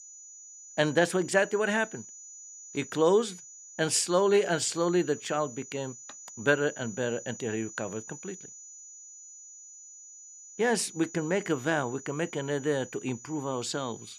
And that's what, exactly what happened. He closed, and slowly and slowly the child became. Better and better until he recovered completely. Yes, we can make a vow, we can make a neder to improve ourselves.